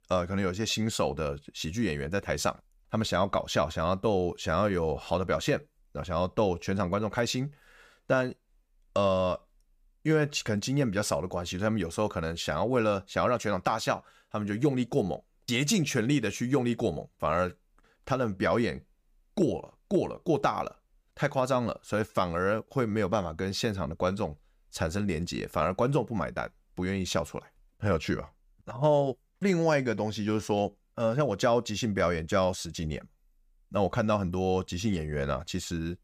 呃，可能有些新手的喜剧演员在台上，他们想要搞笑，想要逗，想要有好的表现，想要逗全场观众开心，但。呃，因为可能经验比较少的关系，所以他们有时候可能想要为了想要让全场大笑，他们就用力过猛，竭尽全力的去用力过猛，反而他的表演过了过了过大了，太夸张了，所以反而会没有办法跟现场的观众产生连接，反而观众不买单，不愿意笑出来，很有趣吧？然后另外一个东西就是说，呃，像我教即兴表演教十几年，那我看到很多即兴演员啊，其实